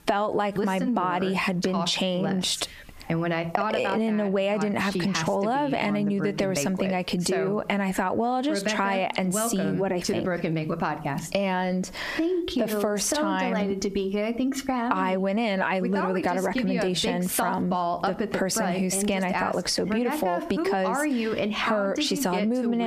felt like my body had been changed in a way I didn't have control of and I knew that there was something I could do. And I thought, well, I'll just try it and see what I think. And the first time I went in, I literally got a recommendation from the person whose skin I thought looked so beautiful because her she saw a movement